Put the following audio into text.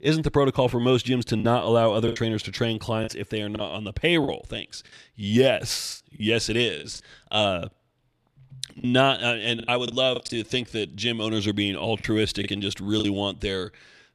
Isn't the protocol for most gyms to not allow other trainers to train clients if they are not on the payroll? Thanks. Yes, yes it is. Uh not uh, and I would love to think that gym owners are being altruistic and just really want their